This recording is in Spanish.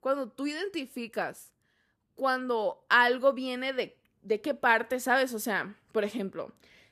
cuando tú identificas, cuando algo viene de, de qué parte, sabes, o sea, por ejemplo,